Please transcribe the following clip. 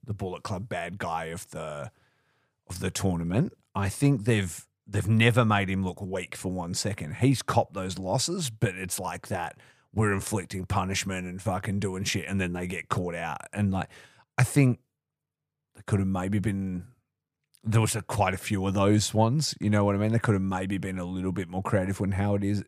the Bullet Club bad guy of the of the tournament. I think they've they've never made him look weak for one second. He's copped those losses, but it's like that we're inflicting punishment and fucking doing shit, and then they get caught out. And like, I think they could have maybe been there was a, quite a few of those ones you know what i mean they could have maybe been a little bit more creative when how it is